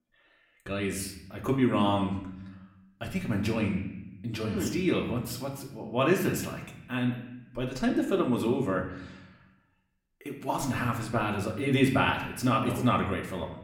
"Guys, I could be wrong." I think I'm enjoying enjoying hmm. Steel. What's what's what is this like? And by the time the film was over, it wasn't half as bad as it is bad. It's not no. it's not a great film,